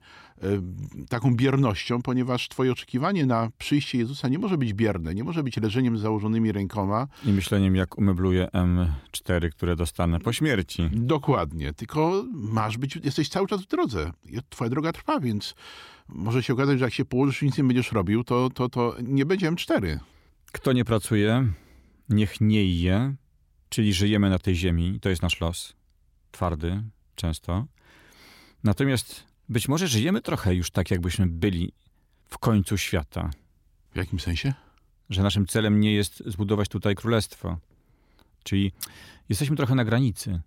y, taką biernością, ponieważ twoje oczekiwanie na przyjście Jezusa nie może być bierne, nie może być leżeniem z założonymi rękoma. I myśleniem, jak umebluję M4, które dostanę po śmierci. Dokładnie, tylko masz być, jesteś cały czas w drodze. I twoja droga trwa, więc może się okazać, że jak się położysz i nic nie będziesz robił, to, to, to nie będzie M4. Kto nie pracuje, niech nie je. Czyli żyjemy na tej ziemi i to jest nasz los, twardy, często. Natomiast być może żyjemy trochę już tak, jakbyśmy byli w końcu świata. W jakim sensie? Że naszym celem nie jest zbudować tutaj królestwa. Czyli jesteśmy trochę na granicy.